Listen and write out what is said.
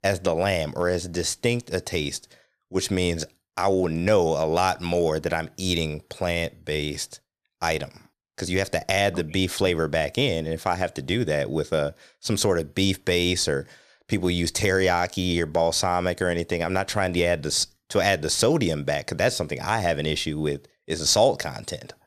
as the lamb or as distinct a taste which means i will know a lot more that i'm eating plant-based item cuz you have to add the beef flavor back in and if i have to do that with a some sort of beef base or people use teriyaki or balsamic or anything i'm not trying to add this to add the sodium back, because that's something I have an issue with is the salt content.